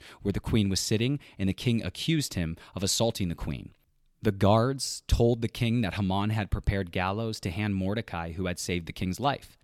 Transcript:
where the queen was sitting, and the king accused him of assaulting the queen. The guards told the king that Haman had prepared gallows to hand Mordecai, who had saved the king's life.